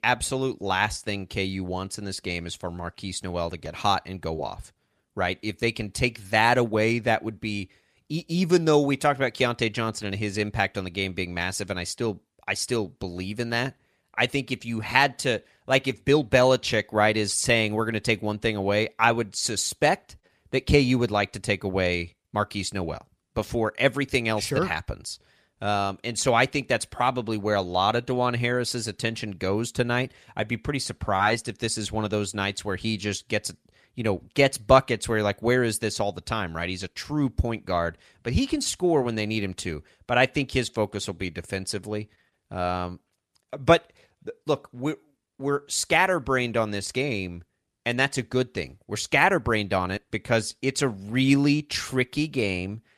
absolute last thing KU wants in this game is for Marquise Noel to get hot and go off. Right, if they can take that away, that would be. Even though we talked about Keontae Johnson and his impact on the game being massive, and I still, I still believe in that. I think if you had to, like, if Bill Belichick, right, is saying we're going to take one thing away, I would suspect that KU would like to take away Marquise Noel before everything else sure. that happens. Um, and so, I think that's probably where a lot of Dewan Harris's attention goes tonight. I'd be pretty surprised if this is one of those nights where he just gets. A, you know, gets buckets where you're like, where is this all the time? Right? He's a true point guard, but he can score when they need him to. But I think his focus will be defensively. Um, but look, we're we're scatterbrained on this game, and that's a good thing. We're scatterbrained on it because it's a really tricky game